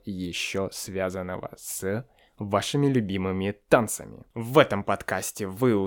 еще связанного с вашими любимыми танцами. В этом подкасте вы